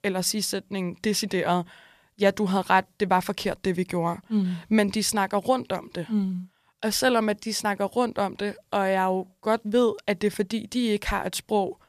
eller sige sætningen decideret. Ja, du har ret, det var forkert, det vi gjorde. Mm. Men de snakker rundt om det. Mm. Og selvom at de snakker rundt om det, og jeg jo godt ved, at det er fordi, de ikke har et sprog,